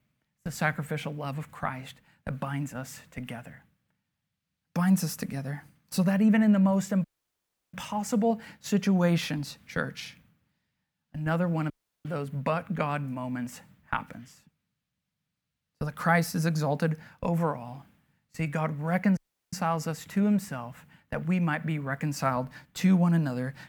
the sacrificial love of Christ that binds us together, binds us together so that even in the most impossible situations church another one of those but god moments happens so that christ is exalted over all see god reconciles us to himself that we might be reconciled to one another